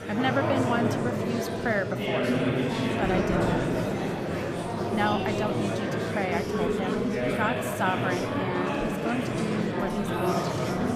I've never been one to refuse prayer before, but I did that night. No, I don't need you to pray, I told him. God's sovereign and he's going to do what he's going to do.